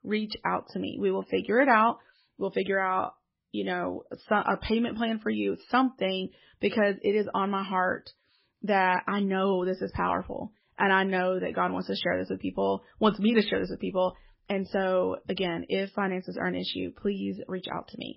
reach out to me. We will figure it out. We'll figure out, you know, a payment plan for you, something because it is on my heart that I know this is powerful. And I know that God wants to share this with people, wants me to share this with people. And so, again, if finances are an issue, please reach out to me.